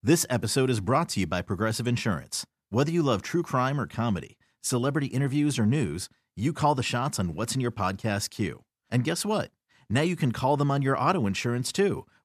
This episode is brought to you by Progressive Insurance. Whether you love true crime or comedy, celebrity interviews or news, you call the shots on what's in your podcast queue. And guess what? Now, you can call them on your auto insurance too